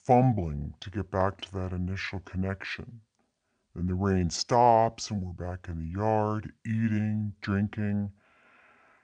fumbling to get back to that initial connection. Then the rain stops, and we're back in the yard, eating, drinking.